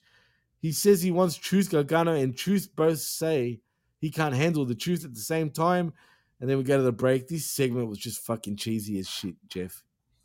He says he wants Truth Gargano, and Truth both say he can't handle the Truth at the same time. And then we go to the break. This segment was just fucking cheesy as shit, Jeff.